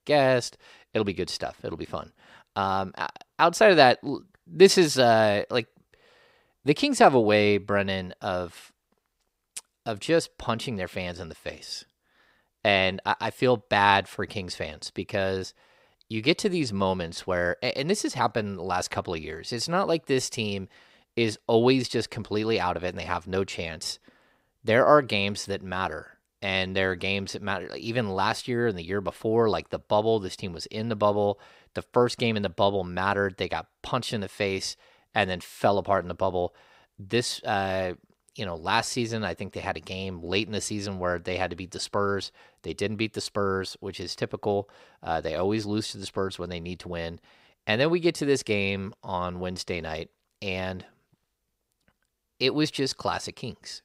guest it'll be good stuff it'll be fun um, outside of that this is uh, like the kings have a way brennan of of just punching their fans in the face and i, I feel bad for kings fans because you get to these moments where and this has happened the last couple of years it's not like this team is always just completely out of it and they have no chance there are games that matter, and there are games that matter. Even last year and the year before, like the bubble, this team was in the bubble. The first game in the bubble mattered. They got punched in the face and then fell apart in the bubble. This, uh, you know, last season, I think they had a game late in the season where they had to beat the Spurs. They didn't beat the Spurs, which is typical. Uh, they always lose to the Spurs when they need to win. And then we get to this game on Wednesday night, and it was just classic Kings.